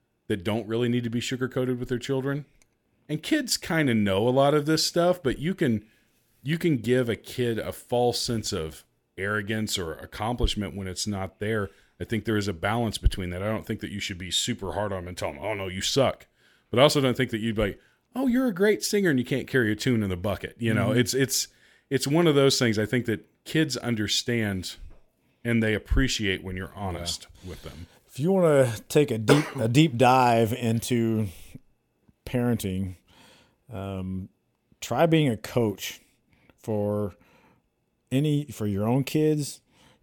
that don't really need to be sugarcoated with their children and kids kind of know a lot of this stuff but you can you can give a kid a false sense of arrogance or accomplishment when it's not there i think there is a balance between that i don't think that you should be super hard on them and tell them oh no you suck but i also don't think that you'd be like oh you're a great singer and you can't carry a tune in the bucket you know mm-hmm. it's it's it's one of those things i think that kids understand and they appreciate when you're honest yeah. with them if you want to take a deep, a deep dive into parenting um, try being a coach for any for your own kids